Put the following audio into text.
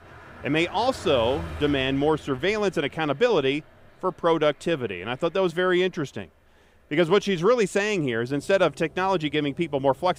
it may also demand more surveillance and accountability for productivity. And I thought that was very interesting. Because what she's really saying here is instead of technology giving people more